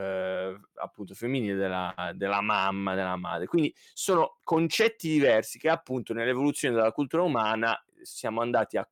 eh, appunto femminile della della mamma, della madre. Quindi sono concetti diversi che, appunto, nell'evoluzione della cultura umana siamo andati a